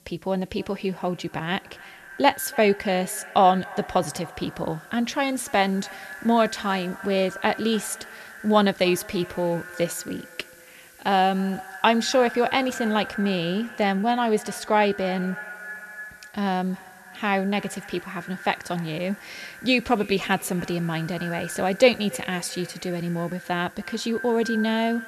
people and the people who hold you back. Let's focus on the positive people and try and spend more time with at least one of those people this week. Um, I'm sure if you're anything like me, then when I was describing um, how negative people have an effect on you, you probably had somebody in mind anyway. So I don't need to ask you to do any more with that because you already know.